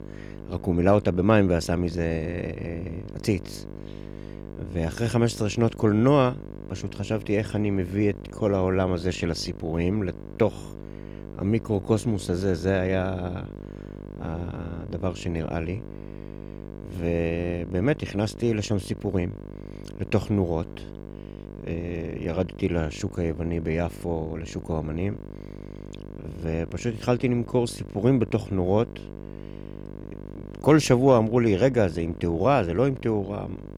רק הוא מילא אותה במים ועשה מזה עציץ. ואחרי 15 שנות קולנוע, פשוט חשבתי איך אני מביא את כל העולם הזה של הסיפורים לתוך המיקרו-קוסמוס הזה, זה היה הדבר שנראה לי. ובאמת הכנסתי לשם סיפורים, לתוך נורות. ירדתי לשוק היווני ביפו, לשוק האומנים. ופשוט התחלתי למכור סיפורים בתוך נורות. כל שבוע אמרו לי, רגע, זה עם תאורה? זה לא עם תאורה?